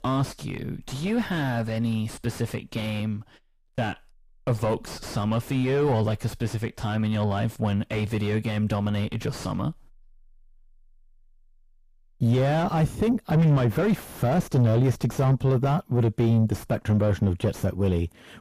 ask you, do you have any specific game that evokes summer for you or like a specific time in your life when a video game dominated your summer yeah i think i mean my very first and earliest example of that would have been the spectrum version of jet set willy